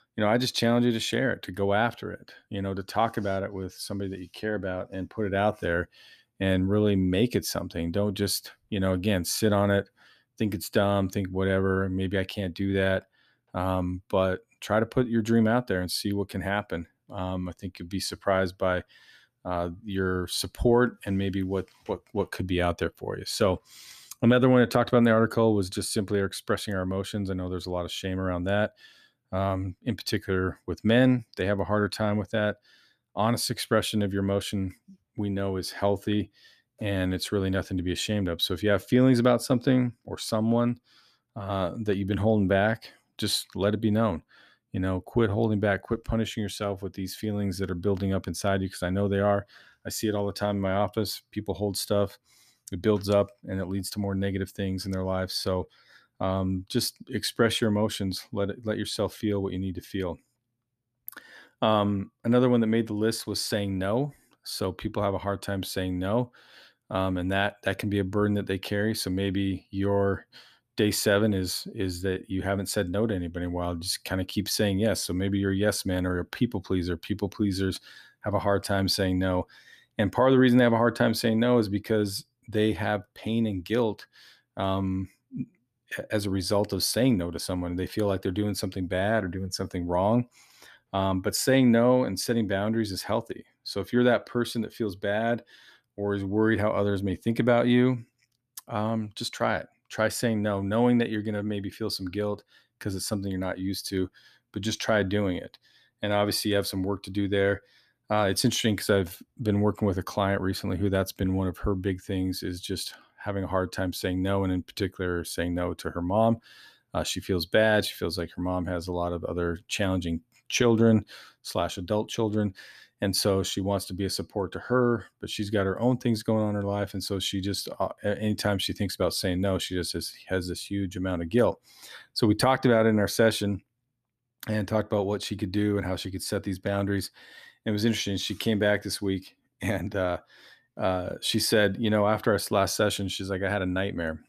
you know i just challenge you to share it to go after it you know to talk about it with somebody that you care about and put it out there and really make it something. Don't just you know again sit on it, think it's dumb, think whatever. Maybe I can't do that, um, but try to put your dream out there and see what can happen. Um, I think you'd be surprised by uh, your support and maybe what what what could be out there for you. So another one I talked about in the article was just simply expressing our emotions. I know there's a lot of shame around that, um, in particular with men. They have a harder time with that. Honest expression of your emotion. We know is healthy, and it's really nothing to be ashamed of. So, if you have feelings about something or someone uh, that you've been holding back, just let it be known. You know, quit holding back, quit punishing yourself with these feelings that are building up inside you. Because I know they are. I see it all the time in my office. People hold stuff; it builds up, and it leads to more negative things in their lives. So, um, just express your emotions. Let it, let yourself feel what you need to feel. Um, another one that made the list was saying no. So, people have a hard time saying no. Um, and that, that can be a burden that they carry. So, maybe your day seven is, is that you haven't said no to anybody in a while, just kind of keep saying yes. So, maybe you're a yes man or a people pleaser. People pleasers have a hard time saying no. And part of the reason they have a hard time saying no is because they have pain and guilt um, as a result of saying no to someone. They feel like they're doing something bad or doing something wrong. Um, but saying no and setting boundaries is healthy so if you're that person that feels bad or is worried how others may think about you um, just try it try saying no knowing that you're going to maybe feel some guilt because it's something you're not used to but just try doing it and obviously you have some work to do there uh, it's interesting because i've been working with a client recently who that's been one of her big things is just having a hard time saying no and in particular saying no to her mom uh, she feels bad she feels like her mom has a lot of other challenging Children slash adult children. And so she wants to be a support to her, but she's got her own things going on in her life. And so she just, uh, anytime she thinks about saying no, she just has, has this huge amount of guilt. So we talked about it in our session and talked about what she could do and how she could set these boundaries. And it was interesting. She came back this week and uh, uh, she said, you know, after our last session, she's like, I had a nightmare.